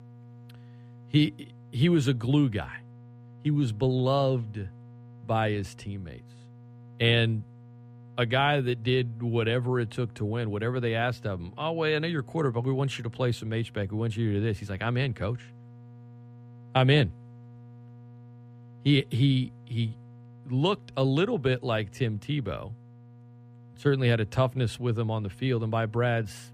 he he was a glue guy he was beloved by his teammates and a guy that did whatever it took to win, whatever they asked of him. Oh, wait, I know you're a quarterback. We want you to play some H back. We want you to do this. He's like, I'm in, coach. I'm in. He he he looked a little bit like Tim Tebow. Certainly had a toughness with him on the field, and by Brad's